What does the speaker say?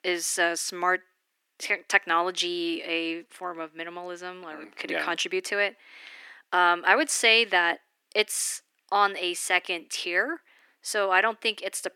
is uh, smart te- technology a form of minimalism or could yeah. it contribute to it um, i would say that it's on a second tier so i don't think it's the